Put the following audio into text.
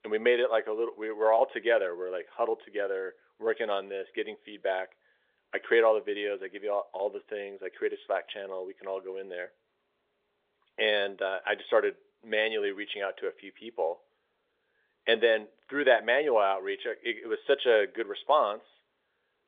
And we made it like a little we were all together. We're like huddled together working on this, getting feedback. I create all the videos, I give you all, all the things, I create a Slack channel we can all go in there and uh, i just started manually reaching out to a few people and then through that manual outreach it, it was such a good response